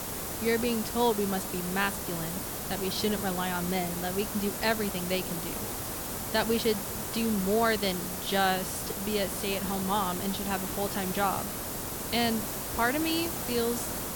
We are being told we must be masculine, that we shouldn't rely on men, that we can do everything they can do, that we should do more than just be a stay at home mom and should have a full time job. And part of me feels